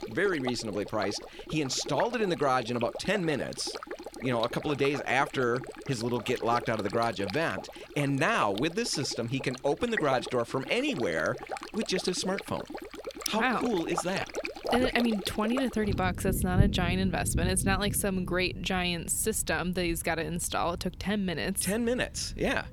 very reasonably priced he installed it in the garage in about 10 minutes you know a couple of days after his little get locked out of the garage event and now with this system he can open the garage door from anywhere with just his smartphone how wow. cool is that and it, i mean 20 to 30 bucks that's not a giant investment it's not like some great giant system that he's got to install it took 10 minutes 10 minutes yeah